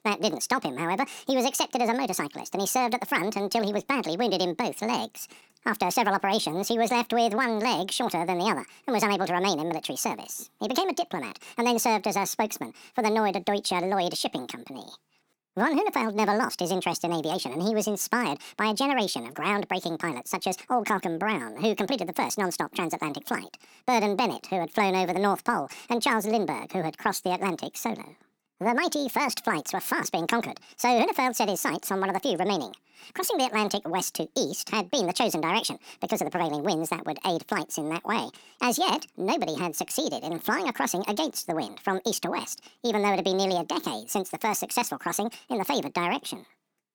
That didn't stop him, however. He was accepted as a motorcyclist and he served at the front until he was badly wounded in both legs. After several operations, he was left with one leg shorter than the other. Was unable to remain in military service. He became a diplomat and then served as a spokesman for the Deutsche Lloyd Shipping Company. Von Hunefeld never lost his interest in aviation and he was inspired by a generation of groundbreaking pilots such as Old and Brown, who completed the first non stop transatlantic flight. Burden Bennett, who had flown over the North Pole, and Charles Lindbergh, who had crossed the Atlantic solo. The mighty first flights were fast being conquered, so Hunefeld set his sights on one of the few remaining. Crossing the Atlantic west to east had been the chosen direction, because of the prevailing winds that would aid flights in that way. As yet, nobody had succeeded in flying a crossing against the wind from east to west, even though it had been nearly a decade since the first successful crossing in the favored direction. In